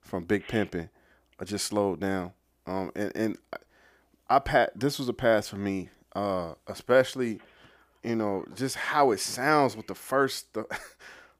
from big Pimpin'. i just slowed down um and, and i, I pat this was a pass for me uh especially you know just how it sounds with the first the,